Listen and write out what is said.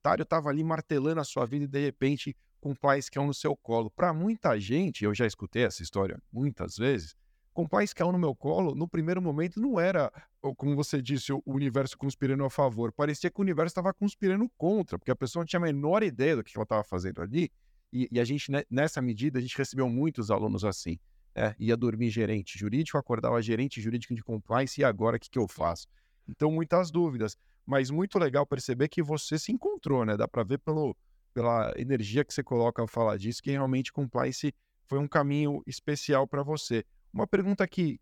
estava ali martelando a sua vida e de repente com o um no seu colo. Para muita gente, eu já escutei essa história muitas vezes. Compliance caiu no meu colo, no primeiro momento não era, como você disse, o universo conspirando a favor. Parecia que o universo estava conspirando contra, porque a pessoa não tinha a menor ideia do que eu estava fazendo ali. E, e a gente, nessa medida, a gente recebeu muitos alunos assim. Né? Ia dormir gerente jurídico, acordava gerente jurídico de Compliance e agora o que, que eu faço? Então muitas dúvidas, mas muito legal perceber que você se encontrou. né? Dá para ver pelo, pela energia que você coloca ao falar disso que realmente Compliance foi um caminho especial para você. Uma pergunta que,